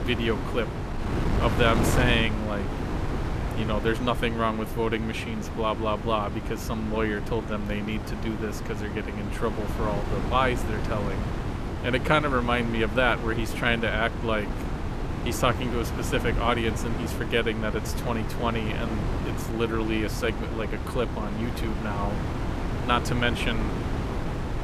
video clip of them saying, like, you know, there's nothing wrong with voting machines, blah, blah, blah, because some lawyer told them they need to do this because they're getting in trouble for all the lies they're telling. And it kind of reminded me of that, where he's trying to act like he's talking to a specific audience and he's forgetting that it's 2020 and it's literally a segment, like, a clip on YouTube now. Not to mention,